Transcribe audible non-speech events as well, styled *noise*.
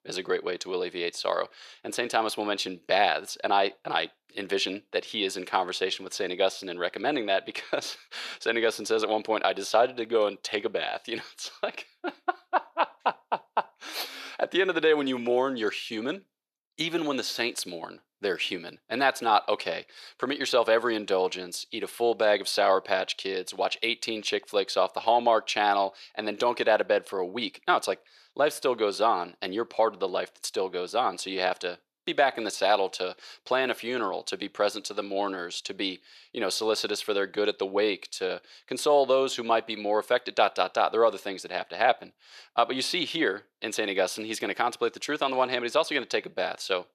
is a great way to alleviate sorrow. And Saint Thomas will mention baths, and I and I envision that he is in conversation with Saint Augustine and recommending that because *laughs* Saint Augustine says at one point, "I decided to go and take a bath." You know, it's like *laughs* at the end of the day, when you mourn, you're human. Even when the saints mourn, they're human. And that's not okay. Permit yourself every indulgence, eat a full bag of Sour Patch Kids, watch 18 chick flicks off the Hallmark Channel, and then don't get out of bed for a week. No, it's like life still goes on, and you're part of the life that still goes on. So you have to. Be back in the saddle to plan a funeral to be present to the mourners to be you know solicitous for their good at the wake to console those who might be more affected dot dot dot there are other things that have to happen uh, but you see here in st augustine he's going to contemplate the truth on the one hand but he's also going to take a bath so